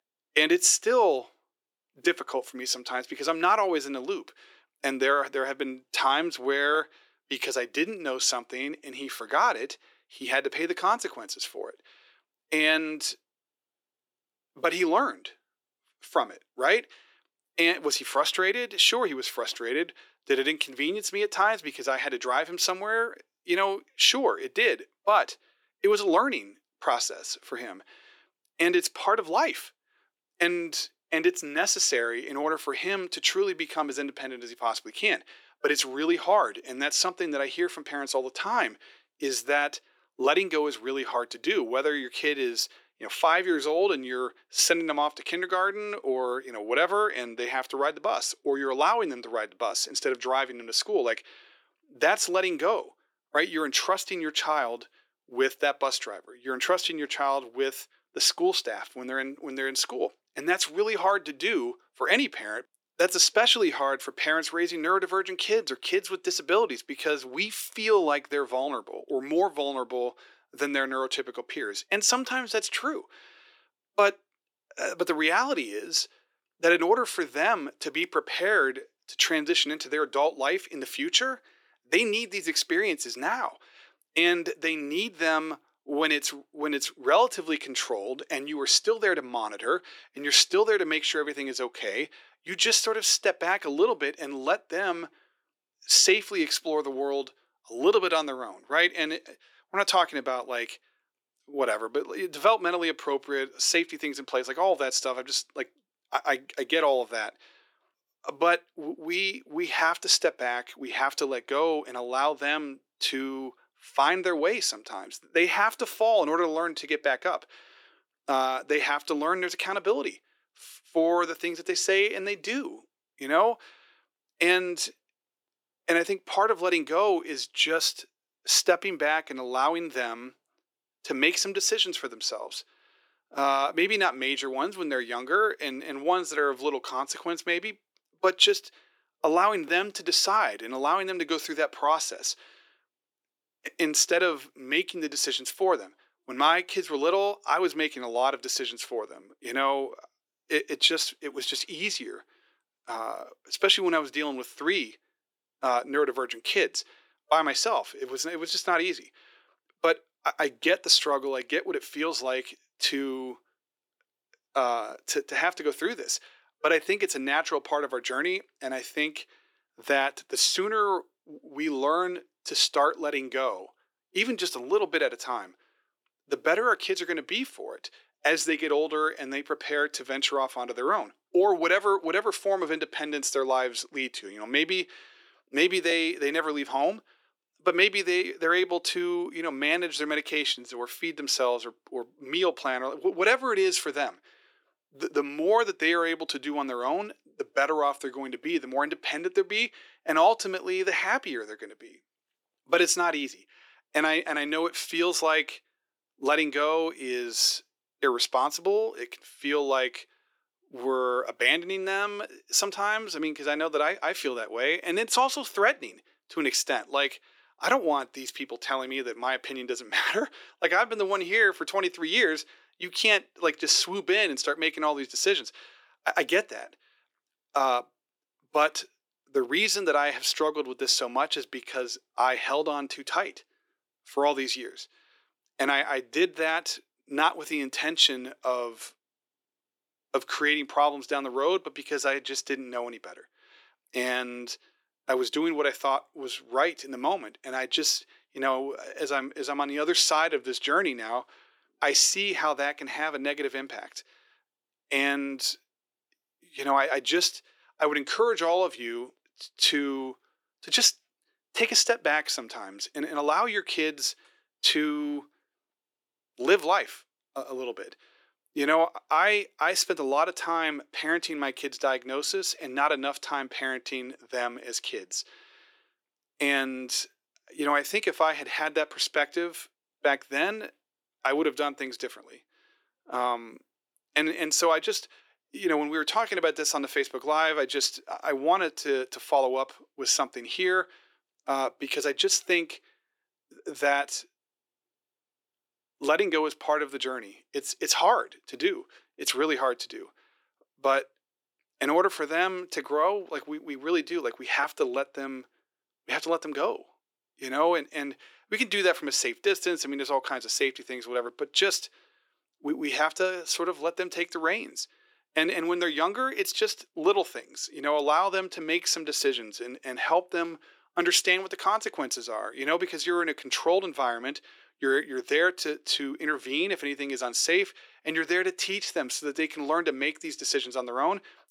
and it's still difficult for me sometimes because I'm not always in the loop. And there there have been times where because I didn't know something and he forgot it, he had to pay the consequences for it, and but he learned from it, right? And was he frustrated? Sure, he was frustrated did it inconvenience me at times because I had to drive him somewhere you know sure it did but it was a learning process for him and it's part of life and and it's necessary in order for him to truly become as independent as he possibly can but it's really hard and that's something that I hear from parents all the time is that letting go is really hard to do whether your kid is you know five years old and you're sending them off to kindergarten or you know whatever and they have to ride the bus or you're allowing them to ride the bus instead of driving them to school like that's letting go right you're entrusting your child with that bus driver you're entrusting your child with the school staff when they're in when they're in school and that's really hard to do for any parent that's especially hard for parents raising neurodivergent kids or kids with disabilities because we feel like they're vulnerable or more vulnerable than their neurotypical peers. And sometimes that's true. But uh, but the reality is that in order for them to be prepared to transition into their adult life in the future, they need these experiences now. And they need them when it's when it's relatively controlled and you are still there to monitor and you're still there to make sure everything is okay. You just sort of step back a little bit and let them safely explore the world a little bit on their own, right? And it, we're not talking about like whatever, but developmentally appropriate safety things in place, like all of that stuff. I'm just like, I, I, I get all of that. But we we have to step back, we have to let go and allow them to find their way sometimes. They have to fall in order to learn to get back up. Uh, they have to learn there's accountability for the things that they say and they do, you know? And and I think part of letting go is just. Stepping back and allowing them to make some decisions for themselves, uh, maybe not major ones when they're younger, and and ones that are of little consequence, maybe, but just allowing them to decide and allowing them to go through that process instead of making the decisions for them. When my kids were little, I was making a lot of decisions for them. You know, it, it just it was just easier, uh, especially when I was dealing with three uh, neurodivergent kids. By myself, it was it was just not easy, but I, I get the struggle. I get what it feels like to uh to to have to go through this. But I think it's a natural part of our journey, and I think that the sooner we learn to start letting go, even just a little bit at a time, the better our kids are going to be for it as they get older and they prepare to venture off onto their own or whatever whatever form of independence their lives lead to. You know, maybe maybe they they never leave home. But maybe they are able to you know manage their medications or feed themselves or, or meal plan or whatever it is for them, the, the more that they are able to do on their own, the better off they're going to be, the more independent they'll be, and ultimately the happier they're going to be. But it's not easy, and I and I know it feels like letting go is irresponsible. It can feel like we're abandoning them sometimes. I mean, because I know that I I feel that way, and it's also threatening to an extent, like. I don't want these people telling me that my opinion doesn't matter. Like I've been the one here for 23 years. You can't like just swoop in and start making all these decisions. I, I get that. Uh, but the reason that I have struggled with this so much is because I held on too tight for all these years. And I, I did that not with the intention of, of creating problems down the road, but because I just didn't know any better. And, i was doing what i thought was right in the moment and i just you know as i'm as i'm on the other side of this journey now i see how that can have a negative impact and you know i, I just i would encourage all of you to to just take a step back sometimes and, and allow your kids to live life a, a little bit you know, I I spent a lot of time parenting my kids' diagnosis and not enough time parenting them as kids. And you know, I think if I had had that perspective back then, I would have done things differently. Um and and so I just you know, when we were talking about this on the Facebook live, I just I wanted to to follow up with something here uh because I just think that Letting go is part of the journey. It's it's hard to do. It's really hard to do. But in order for them to grow, like we we really do, like we have to let them, we have to let them go, you know, and, and we can do that from a safe distance. I mean, there's all kinds of safety things, whatever, but just we we have to sort of let them take the reins. And and when they're younger, it's just little things, you know, allow them to make some decisions and and help them understand what the consequences are, you know, because you're in a controlled environment. You're, you're there to to intervene if anything is unsafe, and you're there to teach them so that they can learn to make these decisions on their own.